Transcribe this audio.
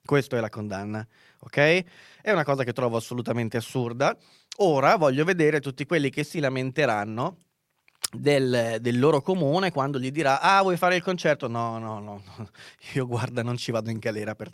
Questa è la condanna. Ok? È una cosa che trovo assolutamente assurda. Ora voglio vedere tutti quelli che si lamenteranno. Del, del loro comune, quando gli dirà: Ah, vuoi fare il concerto? No, no, no, io, guarda, non ci vado in galera per